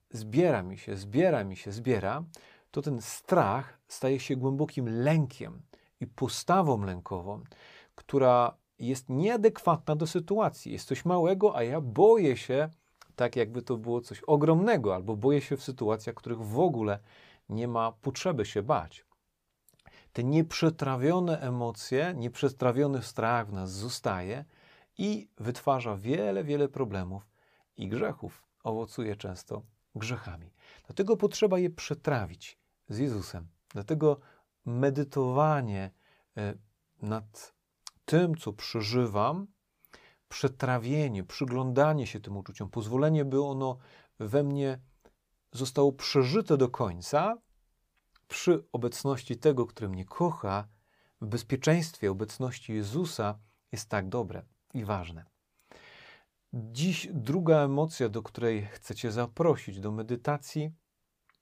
zbiera mi się, zbiera mi się, zbiera. To ten strach staje się głębokim lękiem i postawą lękową, która jest nieadekwatna do sytuacji. Jest coś małego, a ja boję się, tak jakby to było coś ogromnego, albo boję się w sytuacjach, których w ogóle nie ma potrzeby się bać. Te nieprzetrawione emocje, nieprzetrawiony strach w nas zostaje i wytwarza wiele, wiele problemów i grzechów. Owocuje często grzechami. Dlatego potrzeba je przetrawić. Z Jezusem. Dlatego medytowanie nad tym, co przeżywam, przetrawienie, przyglądanie się tym uczuciom, pozwolenie, by ono we mnie zostało przeżyte do końca przy obecności tego, który mnie kocha, w bezpieczeństwie obecności Jezusa jest tak dobre i ważne. Dziś druga emocja, do której chcę Cię zaprosić, do medytacji.